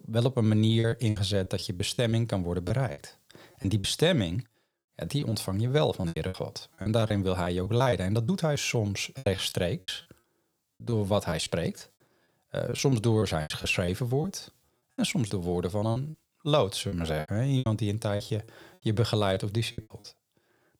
wel op een manier ingezet dat je bestemming kan worden bereikt. En die bestemming... Ja, die ontvang je wel van de Heere God. En daarin wil hij je ook leiden. En dat doet hij soms rechtstreeks door wat hij spreekt. Uh, soms door zijn geschreven woord. En soms door woorden van een lood, zullen we maar zeggen: iemand die een tijdje je begeleidt of discipelt.